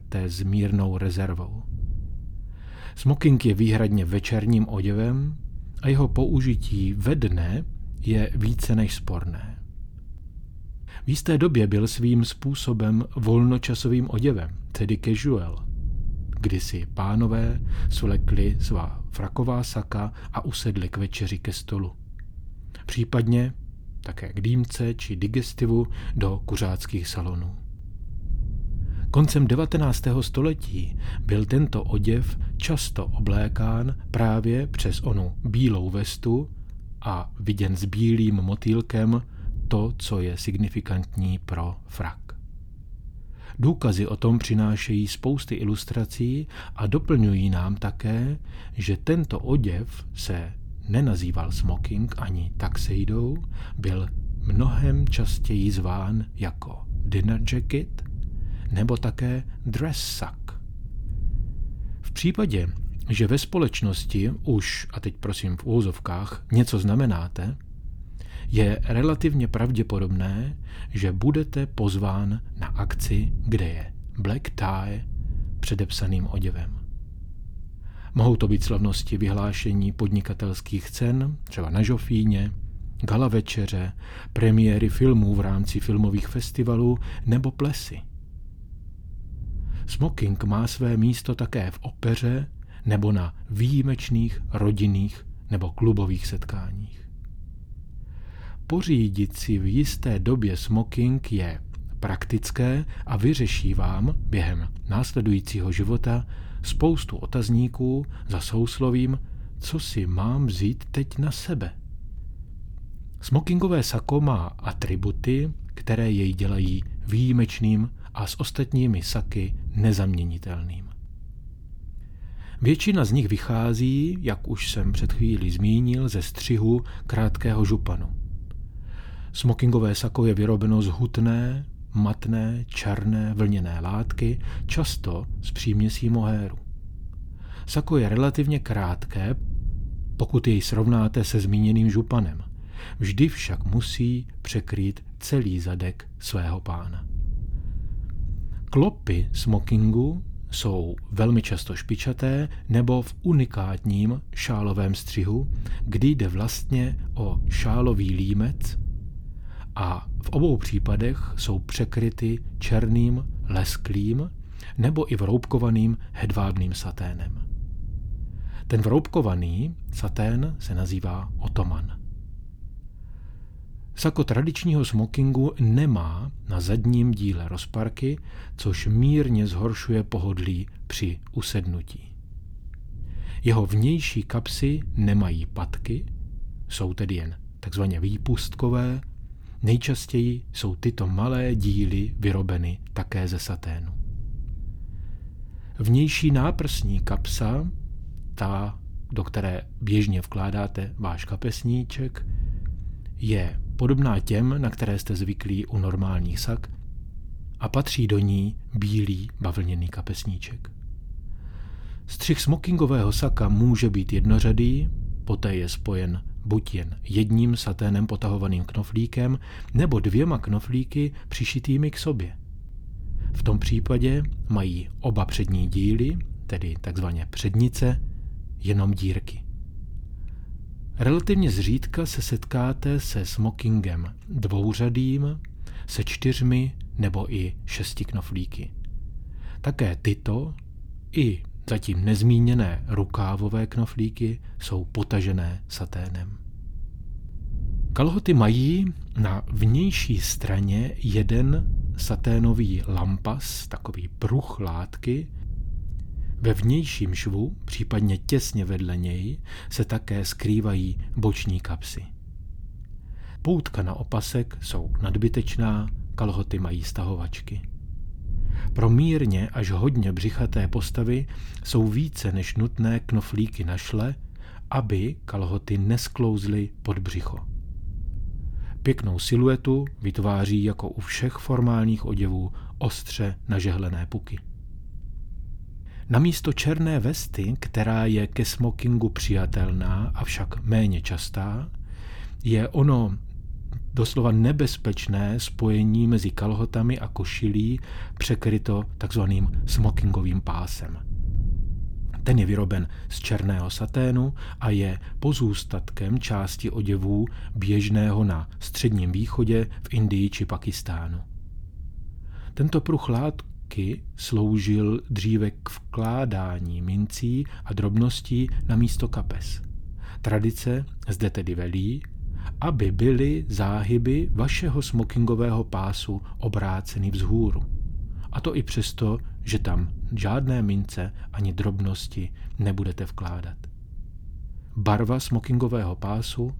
s mírnou rezervou. Smoking je výhradně večerním oděvem a jeho použití ve dne je více než sporné. V jisté době byl svým způsobem volnočasovým oděvem, tedy casual, kdy si pánové sulekli svá fraková saka a usedli k večeři ke stolu. Případně také k dýmce či digestivu do kuřáckých salonů. Koncem 19. století byl tento oděv často oblékán právě přes onu bílou vestu a viděn s bílým motýlkem to, co je signifikantní pro frak. Důkazy o tom přinášejí spousty ilustrací a doplňují nám také, že tento oděv se nenazýval smoking ani taxejdou, byl mnohem častěji zván jako dinner jacket nebo také dress sack. V případě, že ve společnosti už, a teď prosím v úzovkách, něco znamenáte, je relativně pravděpodobné, že budete pozván na akci, kde je black tie předepsaným oděvem. Mohou to být slavnosti, vyhlášení podnikatelských cen, třeba na žofíně, gala večeře, premiéry filmů v rámci filmových festivalů nebo plesy. Smoking má své místo také v opeře nebo na výjimečných rodinných nebo klubových setkáních pořídit si v jisté době smoking je praktické a vyřeší vám během následujícího života spoustu otazníků za souslovím, co si mám vzít teď na sebe. Smokingové sako má atributy, které jej dělají výjimečným a s ostatními saky nezaměnitelným. Většina z nich vychází, jak už jsem před chvílí zmínil, ze střihu krátkého županu. Smokingové sako je vyrobeno z hutné, matné, černé, vlněné látky, často z příměsí mohéru. Sako je relativně krátké, pokud jej srovnáte se zmíněným županem. Vždy však musí překrýt celý zadek svého pána. Klopy smokingu jsou velmi často špičaté nebo v unikátním šálovém střihu, kdy jde vlastně o šálový límec a v obou případech jsou překryty černým lesklým nebo i vroubkovaným hedvábným saténem. Ten vroubkovaný satén se nazývá otoman. Sako tradičního smokingu nemá na zadním díle rozparky, což mírně zhoršuje pohodlí při usednutí. Jeho vnější kapsy nemají patky, jsou tedy jen takzvaně výpustkové, Nejčastěji jsou tyto malé díly vyrobeny také ze saténu. Vnější náprsní kapsa, ta, do které běžně vkládáte váš kapesníček, je podobná těm, na které jste zvyklí u normálních sak a patří do ní bílý bavlněný kapesníček. Střih smokingového saka může být jednořadý, poté je spojen buď jen jedním saténem potahovaným knoflíkem nebo dvěma knoflíky přišitými k sobě. V tom případě mají oba přední díly, tedy tzv. přednice, jenom dírky. Relativně zřídka se setkáte se smokingem dvouřadým, se čtyřmi nebo i šesti knoflíky. Také tyto i Zatím nezmíněné rukávové knoflíky jsou potažené saténem. Kalhoty mají na vnější straně jeden saténový lampas, takový pruh látky. Ve vnějším švu, případně těsně vedle něj, se také skrývají boční kapsy. Poutka na opasek jsou nadbytečná, kalhoty mají stahovačky. Pro mírně až hodně břichaté postavy jsou více než nutné knoflíky našle, aby kalhoty nesklouzly pod břicho. Pěknou siluetu vytváří jako u všech formálních oděvů ostře nažehlené puky. Namísto černé vesty, která je ke smokingu přijatelná, avšak méně častá, je ono doslova nebezpečné spojení mezi kalhotami a košilí překryto takzvaným smokingovým pásem. Ten je vyroben z černého saténu a je pozůstatkem části oděvů běžného na středním východě v Indii či Pakistánu. Tento pruch látky sloužil dříve k vkládání mincí a drobností na místo kapes. Tradice zde tedy velí, aby byly záhyby vašeho smokingového pásu obráceny vzhůru. A to i přesto, že tam žádné mince ani drobnosti nebudete vkládat. Barva smokingového pásu